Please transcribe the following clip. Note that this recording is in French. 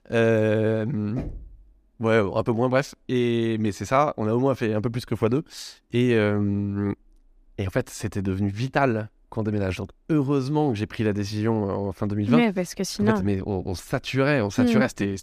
Euh, ouais, un peu moins, bref. Et, mais c'est ça, on a au moins fait un peu plus que x2. Et, euh, et en fait, c'était devenu vital qu'on déménage. Donc, heureusement que j'ai pris la décision en fin 2020. mais parce que sinon. En fait, on, on saturait, on saturait, mmh. c'était,